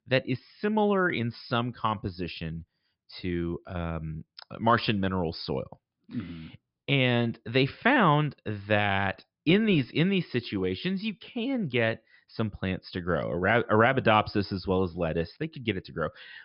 that is similar in some composition to um, Martian mineral soil. Mm-hmm. And they found that in these in these situations, you can get some plants to grow, Arabidopsis as well as lettuce. They could get it to grow,